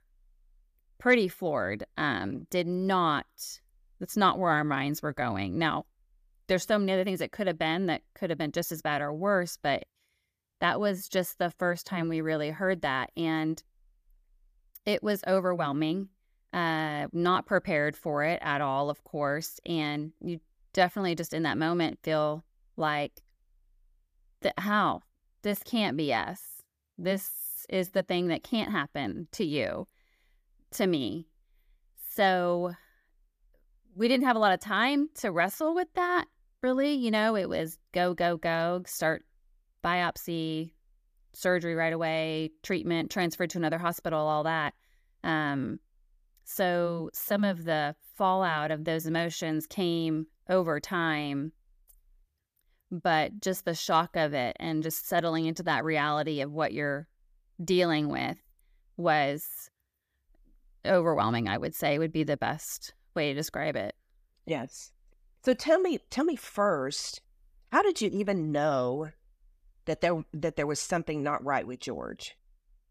pretty floored. Um, did not that's not where our minds were going. Now, there's so many other things that could have been that could have been just as bad or worse. But that was just the first time we really heard that, and it was overwhelming. Uh, not prepared for it at all, of course, and you definitely just in that moment feel like that how this can't be us this is the thing that can't happen to you to me so we didn't have a lot of time to wrestle with that really you know it was go go go start biopsy surgery right away treatment transferred to another hospital all that um, so some of the fallout of those emotions came over time but just the shock of it and just settling into that reality of what you're dealing with was overwhelming i would say would be the best way to describe it yes so tell me tell me first how did you even know that there that there was something not right with george